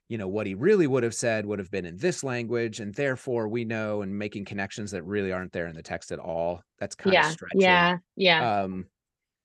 you know what he really would have said would have been in this language and therefore we know and making connections that really aren't there in the text at all that's kind yeah, of stretchy. yeah yeah um,